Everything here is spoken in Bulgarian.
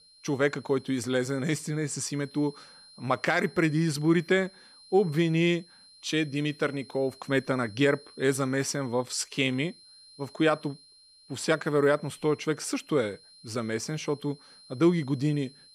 човека, който излезе наистина и е, с името, макар и преди изборите, обвини, че Димитър Николов, кмета на ГЕРБ, е замесен в схеми, в която по всяка вероятност този човек също е замесен, защото на дълги години